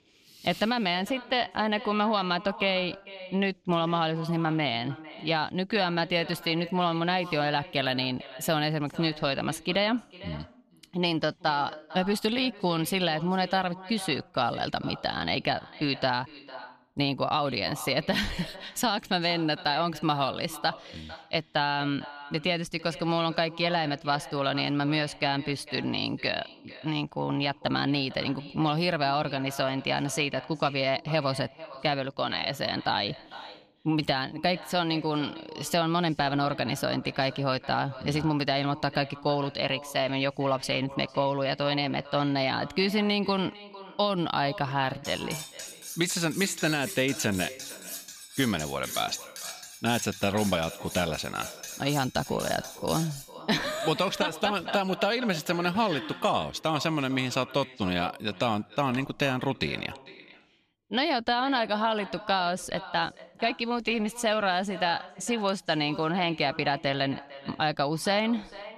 Että mä meen sitten aina kun mä huomaan, että okei, nyt mulla on mahdollisuus, niin mä meen. Ja nykyään mä tietysti, nyt mulla on mun äiti on eläkkeellä, niin se on esimerkiksi nyt hoitamassa kidejä. Mm. Niin tota, mä pystyn liikkuun silleen, että mun ei tarvitse kysyä Kallelta mitään, eikä pyytää niin kuin että saanko mä mennä tai onko mahdollista. Mm. Että, ja tietysti, koska mulla on kaikki eläimet vastuulla, niin en mä myöskään pysty niin kuin, niin kuin jättämään niitä. Niin kuin, mulla on hirveä organisointia aina siitä, että kuka vie hevoset kävelykoneeseen tai kaikki, se, on niin kun, se on monen päivän organisointi, kaikki hoitaa. Ja sitten mun pitää ilmoittaa kaikki koulut erikseen. Joku lapsi ei nyt mene kouluun ja toinen ei mene tonne. Kyllä se niin on aika härdelli. Missä, sä, missä te näette itsenne kymmenen vuoden päästä? Näetkö, että tämä rumba jatkuu tällaisenaan? No ihan takuulla jatkuu. Mutta tämä on ilmeisesti semmoinen hallittu kaos. Tämä on semmoinen mihin sä oot tottunut ja, ja tämä on, tää on niin kuin teidän rutiinia. No joo, tämä on aika hallittu kaos, että kaikki muut ihmiset seuraa sitä sivusta niin kun henkeä pidätellen aika usein.